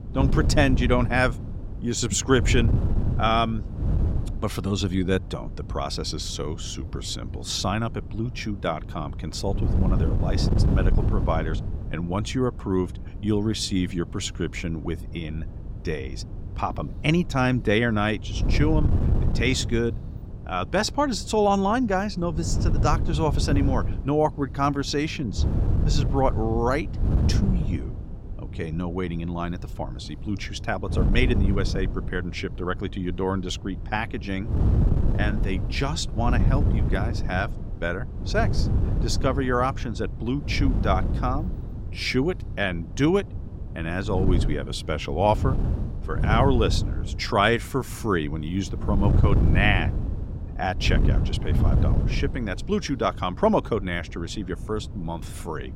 Don't pretend you don't have your subscription. Um but for those of you that don't, the process is so super simple. Sign up at bluechew.com, consult with one of their licensed medical providers, and once you're approved, you'll receive your prescription within days. Pop them anytime, day or night. Just chew them, they taste good. The uh, best part is, it's all online, guys. No visits to the doctor's office anymore, no awkward conversations. This is brought right to you. Okay, no waiting in line at the pharmacy. Blue Chew's tablets are made in the USA, prepared and shipped directly to your door in discreet packaging. And they just want to help you guys have better sex. Discover your options at BlueChew.com. Chew it and do it. And as always, we have a special offer for our listeners. Try it for free when you use the promo code NASH at checkout. Just pay $5 shipping. That's BlueChew.com, promo code NASH to receive your first month free.